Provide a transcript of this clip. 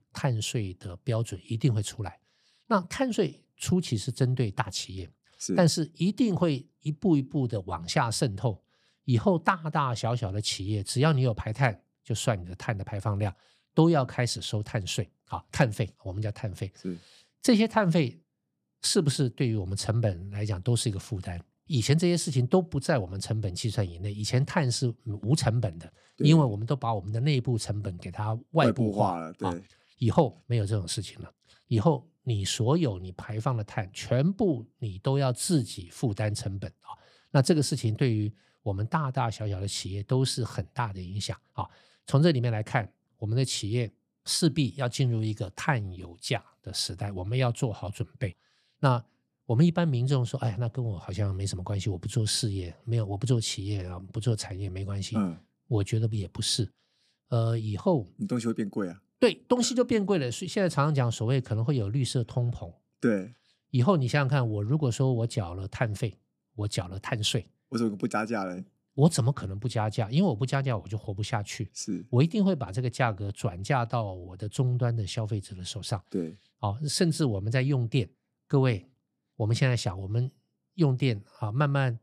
，碳税的标准一定会出来。那碳税初期是针对大企业。是但是一定会一步一步的往下渗透。以后大大小小的企业，只要你有排碳，就算你的碳的排放量，都要开始收碳税好，碳费，我们叫碳费。这些碳费是不是对于我们成本来讲都是一个负担？以前这些事情都不在我们成本计算以内，以前碳是无成本的，因为我们都把我们的内部成本给它外部化,外部化了。对。以后没有这种事情了。以后你所有你排放的碳，全部你都要自己负担成本啊、哦。那这个事情对于我们大大小小的企业都是很大的影响啊。从这里面来看，我们的企业势必要进入一个碳油价的时代，我们要做好准备。那我们一般民众说：“哎，那跟我好像没什么关系，我不做事业，没有，我不做企业啊，不做产业没关系。”嗯，我觉得也不是。呃，以后、嗯、你东西会变贵啊。对，东西就变贵了。所以现在常常讲，所谓可能会有绿色通膨。对，以后你想想看，我如果说我缴了碳费，我缴了碳税，为什么不加价呢？我怎么可能不加价？因为我不加价，我就活不下去。是我一定会把这个价格转嫁到我的终端的消费者的手上。对，哦，甚至我们在用电，各位，我们现在想，我们用电啊、哦，慢慢